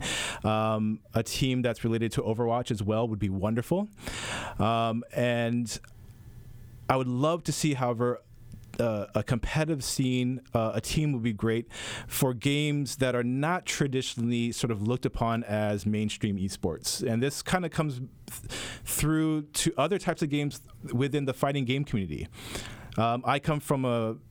Um, a team that's related to Overwatch as well would be wonderful. Um, and I would love to see, however, uh, a competitive scene, uh, a team would be great for games that are not traditionally sort of looked upon as mainstream esports. And this kind of comes through to other types of games within the fighting game community. Um, I come from a